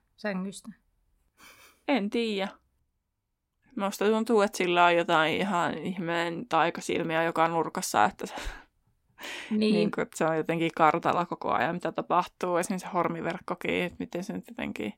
sängystä. En tiedä. Minusta tuntuu, että sillä on jotain ihan ihmeen taikasilmiä joka on nurkassa, että... Niin. Niin, se on jotenkin kartalla koko ajan, mitä tapahtuu. Esimerkiksi se hormiverkkokin, että miten se nyt jotenkin...